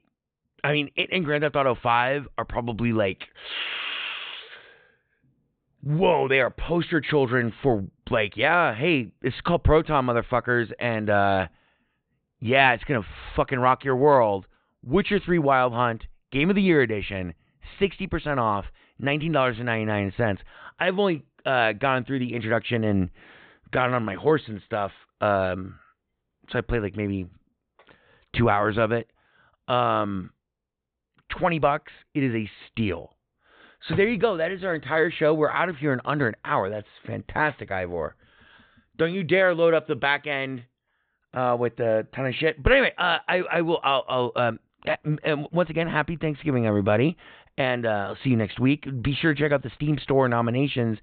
I mean, it and Grand Theft Auto 5 are probably like, whoa, they are poster children for, like, yeah, hey, this is called Proton, motherfuckers, and, uh, yeah, it's gonna fucking rock your world. Witcher 3 Wild Hunt, Game of the Year Edition, 60% off, $19.99. I've only uh, gone through the introduction and gotten on my horse and stuff. Um, so I played like maybe two hours of it. Um, 20 bucks. It is a steal. So there you go. That is our entire show. We're out of here in under an hour. That's fantastic, Ivor. Don't you dare load up the back end. Uh, with a ton of shit, but anyway, uh, I I will I'll, I'll um and once again happy Thanksgiving everybody, and I'll uh, see you next week. Be sure to check out the Steam Store nominations